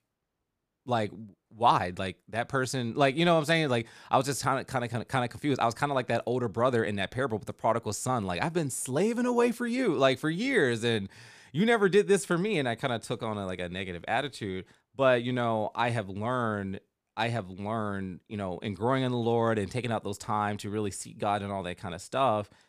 like why like that person like you know what i'm saying like i was just kind of kind of kind of confused i was kind of like that older brother in that parable with the prodigal son like i've been slaving away for you like for years and you never did this for me and i kind of took on a, like a negative attitude but you know i have learned i have learned you know in growing in the lord and taking out those time to really seek god and all that kind of stuff